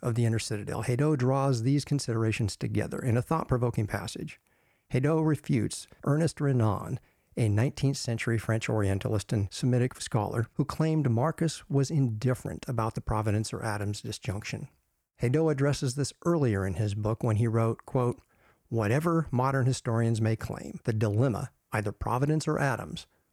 of The Inner Citadel, Heideau draws these considerations together in a thought provoking passage. Heideau refutes Ernest Renan, a 19th century French Orientalist and Semitic scholar, who claimed Marcus was indifferent about the Providence or Adams disjunction. Heideau addresses this earlier in his book when he wrote, quote, Whatever modern historians may claim, the dilemma, either Providence or Adams,